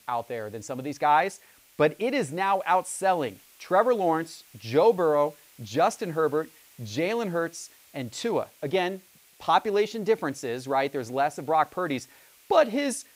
out there than some of these guys, but it is now outselling Trevor Lawrence, Joe Burrow, Justin Herbert, Jalen Hurts, and Tua. Again, population differences, right? There's less of Brock Purdy's, but his